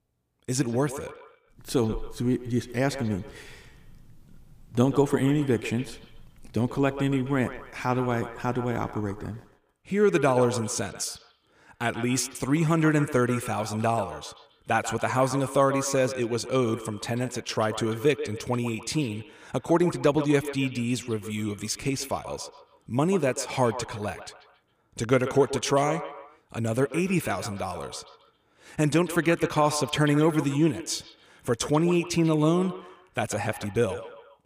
is it worth it? So, you're so asking me, don't go for any evictions, don't collect any rent. How do I How do I operate then? Here are the dollars and cents at least $330,000. That's what the Housing Authority says it was owed from tenants it tried to evict in 2018, according to WFDD's review of these case files. Money that's hard to collect. To go to court to try? another $80000 and don't forget the costs of turning over the units for 2018 alone that's a hefty bill